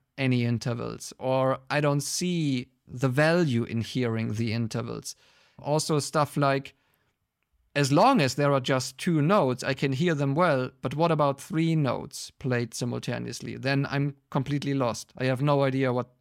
any intervals or i don't see the value in hearing the intervals also stuff like as long as there are just two notes, I can hear them well, but what about three notes played simultaneously? Then I'm completely lost. I have no idea what